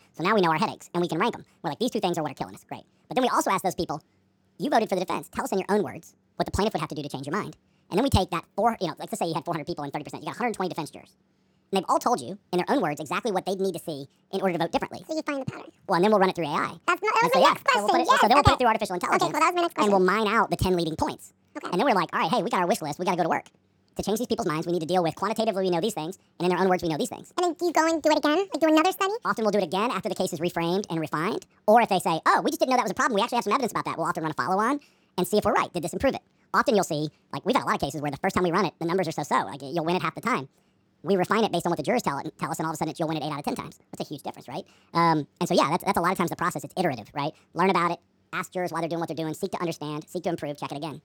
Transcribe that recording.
so now we know our headaches and we can rank them we're like these two things are what are killing us great but then we also ask those people you voted for the defense tell us in your own words what the plaintiff would have to do to change your mind and then we take that four you know like let's say you had 400 people and 30% you got 120 defense jurors and they've all told you in their own words exactly what they'd need to see in order to vote differently so you find the pattern well, and then we'll run it through AI. That's my, that was so, my yeah. next question. So, we'll it, yes. well, so then okay. we'll put it through artificial intelligence. Okay, well, cool. That was my next question. And we'll mine out the 10 leading points. Okay. And then we're like, all right, hey, we got our wish list. We got to go to work. To change these people's minds, we need to deal with quantitatively, we know these things. And in their own words, we know these things. And then do you go and do it again? Like do another study? Often we'll do it again after the case is reframed and refined or if they say oh we just didn't know that was a problem we actually have some evidence about that we'll often run a follow on and see if we're right did this improve it often you'll see like we've had a lot of cases where the first time we run it the numbers are so so like you'll win it half the time we refine it based on what the jurors tell it and tell us and all of a sudden it's, you'll win it eight out of ten times that's a huge difference right um, and so yeah that's that's a lot of times the process it's iterative right learn about it ask jurors why they're doing what they're doing seek to understand seek to improve check it again